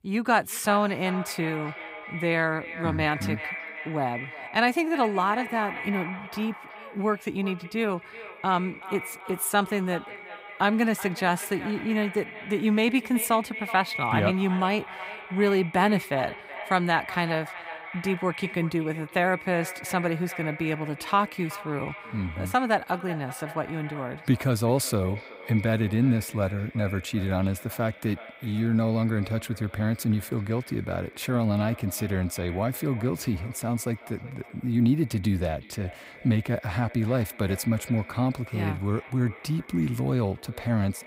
you got sewn into their romantic mm-hmm. web and i think that a lot of that you know deep work that you need to do um, it's it's something that i'm going to suggest that you you know that, that you maybe consult a professional yep. i mean you might really benefit from that kind of deep work you can do with a therapist somebody who's going to be able to talk you through mm-hmm. some of that ugliness of what you endured because also Embedded in this letter, never cheated on, is the fact that you're no longer in touch with your parents, and you feel guilty about it. Cheryl and I consider and say, "Why well, feel guilty? It sounds like the, the, you needed to do that to make a, a happy life, but it's much more complicated." Yeah. We're we're deeply loyal to parents,